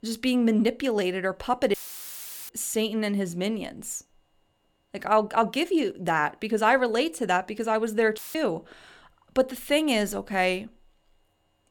just being manipulated or puppeted Satan and his minions. Like, I'll, I'll give you that because I relate to that because I was there too. But the thing is, okay,